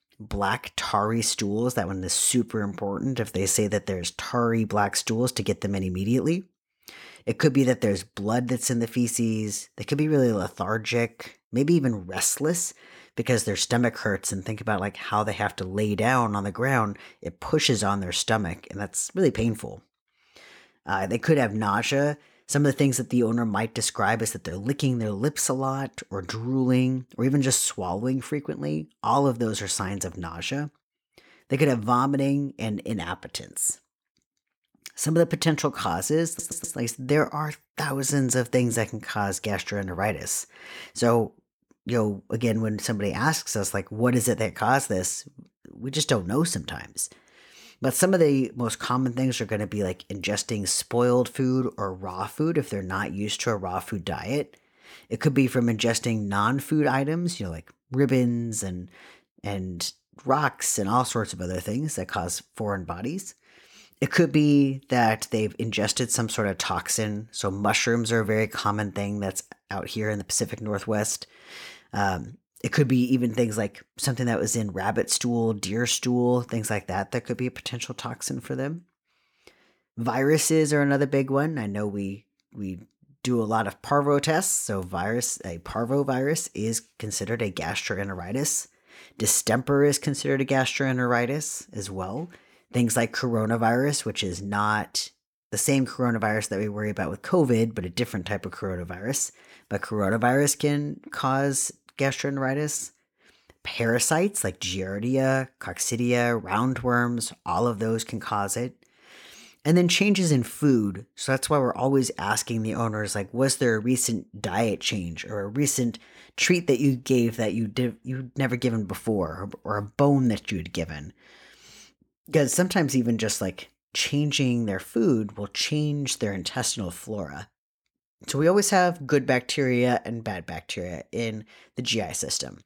black tarry stools. That one is super important if they say that there's tarry black stools to get them in immediately. It could be that there's blood that's in the feces. They could be really lethargic, maybe even restless because their stomach hurts and think about like how they have to lay down on the ground it pushes on their stomach and that's really painful uh, they could have nausea some of the things that the owner might describe is that they're licking their lips a lot or drooling or even just swallowing frequently all of those are signs of nausea they could have vomiting and inappetence some of the potential causes like there are thousands of things that can cause gastroenteritis so you know, again, when somebody asks us, like, what is it that caused this? We just don't know sometimes. But some of the most common things are going to be like ingesting spoiled food or raw food if they're not used to a raw food diet. It could be from ingesting non food items, you know, like ribbons and, and rocks and all sorts of other things that cause foreign bodies. It could be that they've ingested some sort of toxin. So mushrooms are a very common thing that's out here in the Pacific Northwest. Um, it could be even things like something that was in rabbit stool, deer stool, things like that. That could be a potential toxin for them. Viruses are another big one. I know we we do a lot of parvo tests. So virus, a parvo virus, is considered a gastroenteritis. Distemper is considered a gastroenteritis as well. Things like coronavirus, which is not the same coronavirus that we worry about with COVID, but a different type of coronavirus, but coronavirus can cause gastroenteritis. Parasites like Giardia, Coccidia, roundworms—all of those can cause it. And then changes in food. So that's why we're always asking the owners, like, was there a recent diet change or a recent treat that you gave that you you'd never given before, or a bone that you'd given. Because sometimes even just like changing their food will change their intestinal flora. So we always have good bacteria and bad bacteria in the GI system.